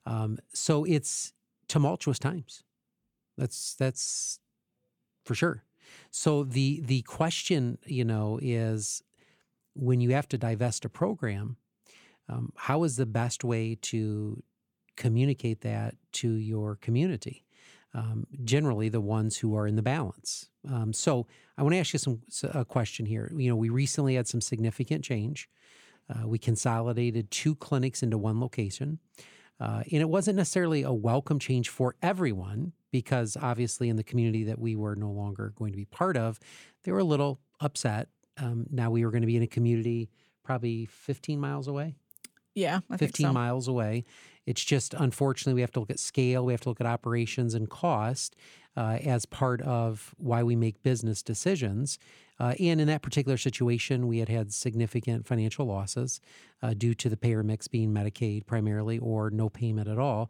Um, so it's tumultuous times. That's that's for sure. So the the question, you know, is when you have to divest a program, um, how is the best way to communicate that to your community? Um, generally, the ones who are in the balance. Um, so I want to ask you some a question here. You know, we recently had some significant change. Uh, we consolidated two clinics into one location. Uh, and it wasn't necessarily a welcome change for everyone. Because obviously, in the community that we were no longer going to be part of, they were a little upset. Um, Now we were going to be in a community probably 15 miles away. Yeah, 15 miles away. It's just, unfortunately, we have to look at scale, we have to look at operations and cost. Uh, as part of why we make business decisions. Uh, and in that particular situation, we had had significant financial losses uh, due to the payer mix being Medicaid primarily or no payment at all.